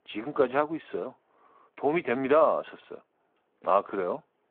지금까지 하고 있어요 도움이 됩니다 하셨어요 아 그래요?